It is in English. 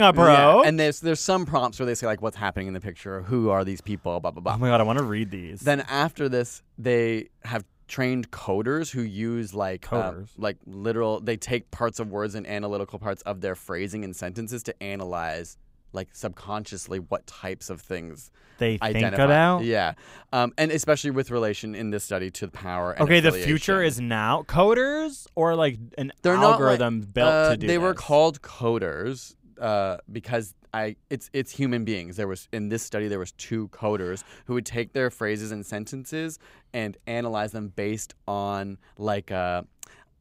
a bro. Yeah. And there's there's some prompts where they say like what's happening in the picture, who are these people, blah blah blah. Oh my god, I wanna read these. Then after this, they have trained coders who use like, uh, like literal they take parts of words and analytical parts of their phrasing and sentences to analyze like subconsciously what types of things they think identify. about yeah um, and especially with relation in this study to the power and okay the future is now coders or like an They're algorithm like, built uh, to do they this? were called coders uh, because i it's it's human beings there was in this study there was two coders who would take their phrases and sentences and analyze them based on like a